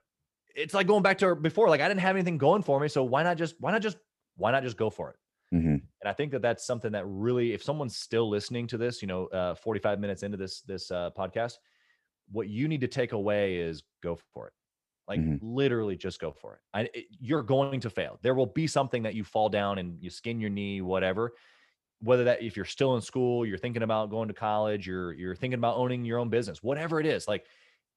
it's like going back to before. Like I didn't have anything going for me. So why not just why not just why not just go for it? Mm-hmm and i think that that's something that really if someone's still listening to this you know uh, 45 minutes into this this uh, podcast what you need to take away is go for it like mm-hmm. literally just go for it and you're going to fail there will be something that you fall down and you skin your knee whatever whether that if you're still in school you're thinking about going to college you're, you're thinking about owning your own business whatever it is like